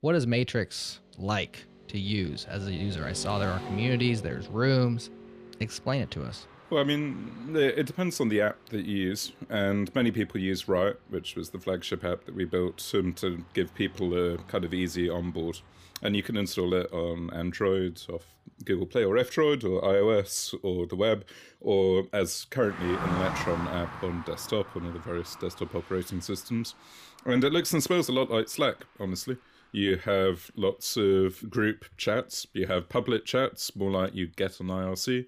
What is Matrix like to use as a user? I saw there are communities, there's rooms. Explain it to us. Well, I mean, it depends on the app that you use. And many people use Riot, which was the flagship app that we built um, to give people a kind of easy onboard. And you can install it on Android, off Google Play, or F or iOS, or the web, or as currently an Electron app on desktop, on all the various desktop operating systems. And it looks and smells a lot like Slack, honestly. You have lots of group chats. You have public chats, more like you get on IRC.